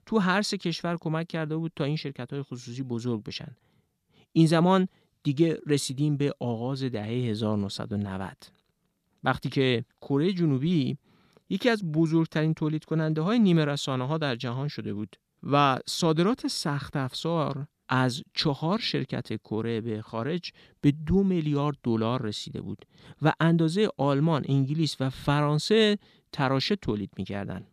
تو هر سه کشور کمک کرده بود تا این شرکت های خصوصی بزرگ بشن. این زمان دیگه رسیدیم به آغاز دهه 1990. وقتی که کره جنوبی یکی از بزرگترین تولید کننده های نیمه رسانه ها در جهان شده بود و صادرات سخت افسار از چهار شرکت کره به خارج به دو میلیارد دلار رسیده بود و اندازه آلمان، انگلیس و فرانسه تراشه تولید می کردن.